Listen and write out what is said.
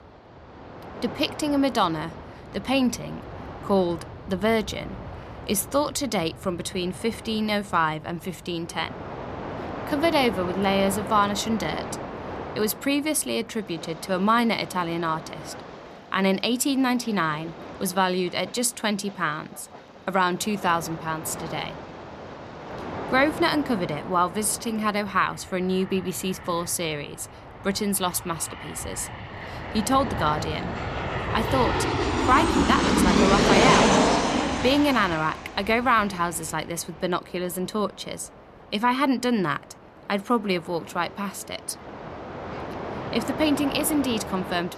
Depicting a Madonna, the painting, called The Virgin, is thought to date from between 1505 and 1510 covered over with layers of varnish and dirt it was previously attributed to a minor italian artist and in eighteen ninety nine was valued at just twenty pounds around two thousand pounds today. grosvenor uncovered it while visiting Haddow house for a new bbc four series britain's lost masterpieces he told the guardian i thought crikey that looks like a raphael being in anorak i go round houses like this with binoculars and torches if i hadn't done that. I'd probably have walked right past it. If the painting is indeed confirmed